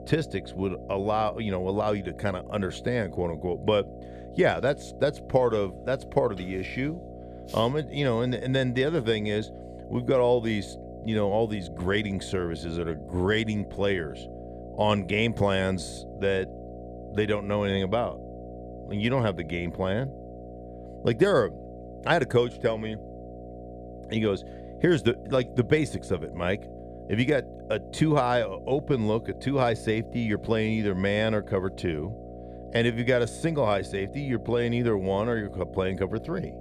would allow you know allow you to kind of understand quote unquote but yeah that's that's part of that's part of the issue um and, you know and and then the other thing is we've got all these you know all these grading services that are grading players on game plans that they don't know anything about I mean, you don't have the game plan like there are i had a coach tell me he goes Here's the like the basics of it, Mike. If you got a too high open look, a too high safety, you're playing either man or cover two. And if you got a single high safety, you're playing either one or you're playing cover three.